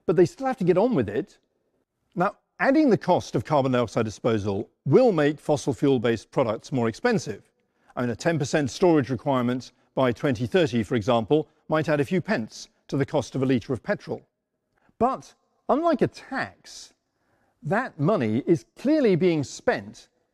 but they still have to get on with it now adding the cost of carbon dioxide disposal will make fossil fuel based products more expensive i mean a 10% storage requirement by 2030 for example might add a few pence to the cost of a litre of petrol but unlike a tax that money is clearly being spent